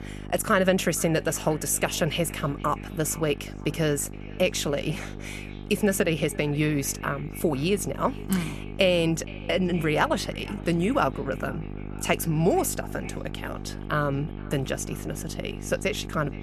it's kind of interesting that this whole discussion has come up this week because actually, ethnicity has been used um, for years now, mm. and in reality, the new algorithm takes more stuff into account um, than just ethnicity so it's actually kind of